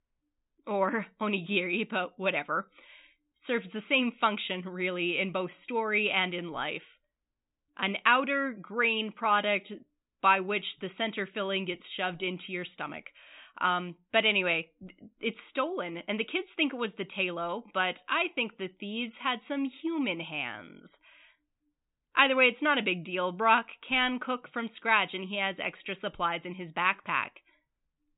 Or Onigiri, but whatever. Serves the same function, really, in both story and in life. An outer grain product by which the center filling gets shoved into your stomach. Um, but anyway, it's stolen, and the kids think it was the Talo, but I think the thieves had some human hands. Either way, it's not a big deal. Brock can cook from scratch, and he has extra supplies in his backpack.